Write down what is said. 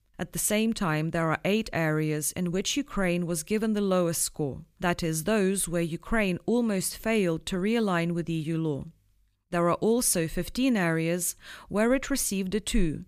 At the same time, there are eight areas in which Ukraine was given the lowest score that is, those where Ukraine almost failed to realign with EU law. There are also 15 areas where it received a 2,